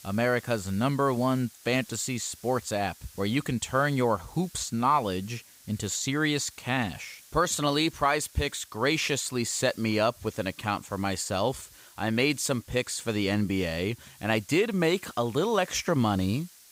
America's number one fantasy sports app, where you can turn your hoops knowledge into serious cash. Personally, Prize Picks graciously set me up with an account for myself. I made some picks for the NBA, and I did make a little extra money,